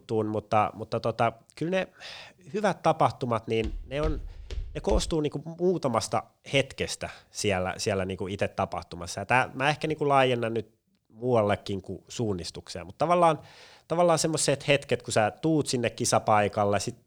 mutta, mutta tota, kyllä ne hyvät tapahtumat, niin ne, on, ne koostuu niin muutamasta hetkestä siellä, siellä niin itse tapahtumassa, ja tämä mä ehkä niin laajennan nyt muuallekin kuin suunnistukseen, mutta tavallaan, tavallaan semmoiset hetket, kun sä tuut sinne kisapaikalle,